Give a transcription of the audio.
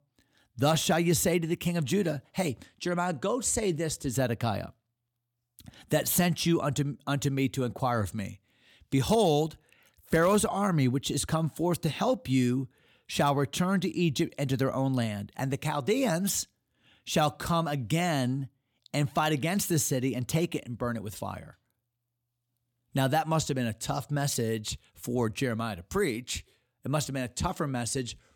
Thus shall you say to the king of Judah, Hey, Jeremiah, go say this to Zedekiah that sent you unto, unto me to inquire of me. Behold, Pharaoh's army, which is come forth to help you, shall return to Egypt and to their own land. And the Chaldeans shall come again and fight against the city and take it and burn it with fire. Now, that must have been a tough message for Jeremiah to preach. It must have been a tougher message